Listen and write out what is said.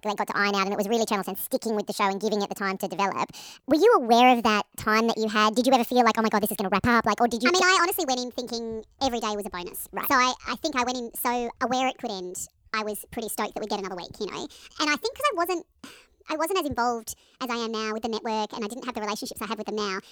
they got to iron out and it was really Channel 10 sticking with the show and giving it the time to develop. Were you aware of that time that you had? Did you ever feel like, oh my God, this is going to wrap up? Like, or did you? I mean, I honestly went in thinking every day was a bonus right so i i think i went in so aware it could end i was pretty stoked that we'd get another week you know and i think because i wasn't i wasn't as involved as i am now with the network and i didn't have the relationships i have with them now